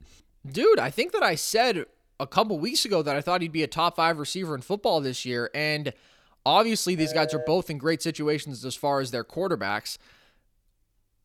Dude, I think that I said a couple weeks ago that I thought he'd be a top five receiver in football this year, and obviously these guys are both in great situations as far as their quarterbacks.